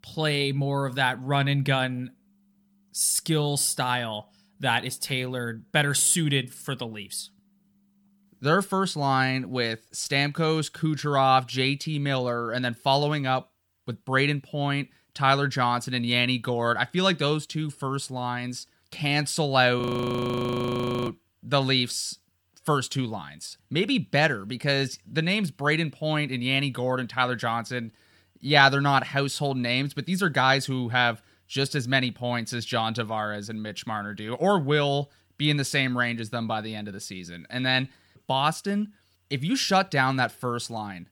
play more of that run and gun skill style that is tailored, better suited for the Leafs. Their first line with Stamkos, Kucherov, JT Miller, and then following up with Braden Point. Tyler Johnson and Yanni Gord. I feel like those two first lines cancel out the Leafs' first two lines. Maybe better because the names, Braden Point and Yanni Gord and Tyler Johnson, yeah, they're not household names, but these are guys who have just as many points as John Tavares and Mitch Marner do, or will be in the same range as them by the end of the season. And then Boston, if you shut down that first line,